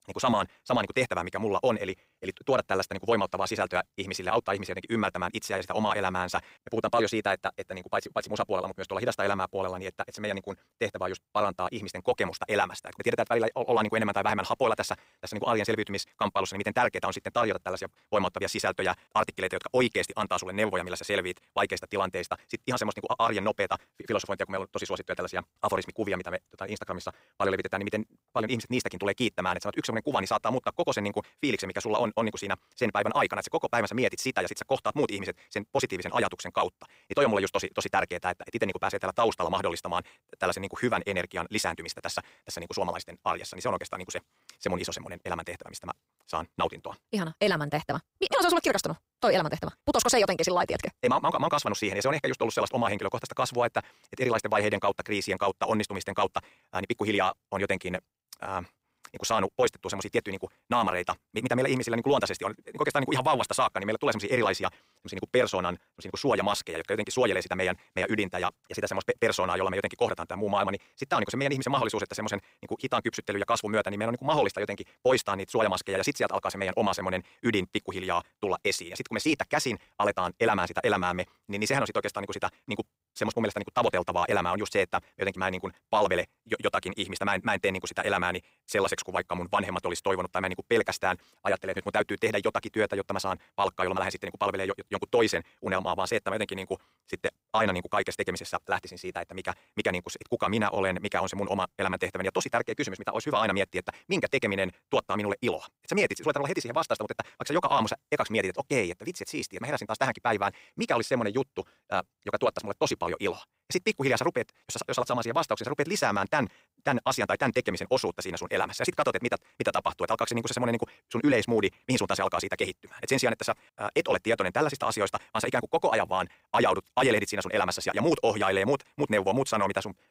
niin kuin samaan, samaan niin kuin tehtävään, mikä mulla on. Eli, eli tuoda tällaista niin kuin voimauttavaa sisältöä ihmisille, auttaa ihmisiä jotenkin ymmärtämään itseä ja sitä omaa elämäänsä, me puhutaan paljon siitä, että, että niin kuin paitsi, paitsi musapuolella, mutta myös tuolla hidasta elämää puolella, niin että, että se meidän niin kuin tehtävä on just parantaa ihmisten kokemusta elämästä. Et kun me tiedetään, että välillä ollaan niin kuin enemmän tai vähemmän hapoilla tässä, tässä niin kuin arjen selviytymiskamppailussa, niin miten tärkeää on sitten tarjota tällaisia voimauttavia sisältöjä, artikkeleita, jotka oikeasti antaa sulle neuvoja, millä sä selviit vaikeista tilanteista. Sitten ihan semmoista niin kuin arjen nopeata filosofointia, kun meillä on tosi suosittuja tällaisia aforismikuvia, mitä me Instagramissa paljon levitetään, niin miten paljon ihmiset niistäkin tulee kiittämään. Et sanot, että Yksi semmoinen kuva niin saattaa muuttaa koko sen niin kuin fiiliksen, mikä sulla on, on niin kuin siinä sen päivän aikana. että se Koko päivän sä mietit sitä ja sitten sä kohtaat muut ihmiset sen positiivisen ajatuksen kautta. Niin toi on mulle just tosi, tosi tärkeää, että, että itse niin pääsee täällä taustalla mahdollistamaan tällaisen niin hyvän energian lisääntymistä tässä, tässä niin suomalaisten arjessa. Niin se on oikeastaan niin se, se mun iso semmoinen elämäntehtävä, mistä mä saan nautintoa. Ihana, elämäntehtävä. Milloin se on sulle kirkastunut, toi elämäntehtävä? Putosko se jotenkin sillä lailla, Ei, mä oon, mä, oon, mä oon kasvanut siihen ja se on ehkä just ollut sellaista omaa henkilökohtaista kasvua, että, et erilaisten vaiheiden kautta, kriisien kautta, onnistumisten kautta, ää, niin pikkuhiljaa on jotenkin ää, niin kuin saanut poistettua semmoisia tiettyjä niin kuin naamareita, mitä meillä ihmisillä niin kuin luontaisesti on. Niin kuin oikeastaan niin kuin ihan vauvasta saakka, niin meillä tulee semmoisia erilaisia semmosia, niin kuin persoonan semmosia, niin kuin suojamaskeja, jotka jotenkin suojelee sitä meidän meidän ydintä ja, ja sitä semmoista pe- persoonaa, jolla me jotenkin kohdataan tämä muu maailma, niin sitten tämä on niinku se meidän ihmisen mahdollisuus, että semmoisen niinku hitaan kypsyttelyn ja kasvun myötä, niin meidän on niinku mahdollista jotenkin poistaa niitä suojamaskeja, ja sitten sieltä alkaa se meidän oma semmoinen ydin pikkuhiljaa tulla esiin. Ja sitten kun me siitä käsin aletaan elämään sitä elämäämme, niin, niin sehän on sitten oikeastaan niinku sitä niinku semmoista mun mielestä niinku tavoiteltavaa elämää, on just se, että me jotenkin, mä en niinku palvele, jotakin ihmistä. Mä en, mä en tee niin kuin sitä elämääni sellaiseksi kuin vaikka mun vanhemmat olisi toivonut tai mä en niin kuin pelkästään ajattele, että nyt mun täytyy tehdä jotakin työtä, jotta mä saan palkkaa, jolloin mä lähden sitten niin kuin palvelemaan jonkun toisen unelmaa, vaan se, että mä jotenkin niin kuin sitten aina niin kuin kaikessa tekemisessä lähtisin siitä, että mikä mikä niin kuin se, että kuka minä olen, mikä on se mun oma elämäntehtäväni. Ja tosi tärkeä kysymys, mitä olisi hyvä aina miettiä, että minkä tekeminen tuottaa minulle iloa. Että sä mietit, sulla ei olla heti siihen vastausta, mutta että vaikka sä joka aamu sä ekaksi mietit, että okei, että vitsi, että siistiä, että mä heräsin taas tähänkin päivään, mikä olisi semmoinen juttu, joka tuottaisi mulle tosi paljon iloa. Ja sitten pikkuhiljaa sä rupeat, jos, sä, jos alat saamaan siihen vastauksen, sä rupeat lisäämään tämän Tämän asian tai tämän tekemisen osuutta siinä sun elämässä. Ja sit katsot, että mitä, mitä tapahtuu, että alkaako se, niin se semmoinen niin sun yleismuudi, mihin suuntaan se alkaa siitä kehittymään. Et sen sijaan, että sä ä, et ole tietoinen tällaisista asioista, vaan sä ikään kuin koko ajan vaan ajaudut, ajelehdit siinä sun elämässäsi ja, ja muut ohjailee, muut, muut neuvoo, muut sanoo, mitä sun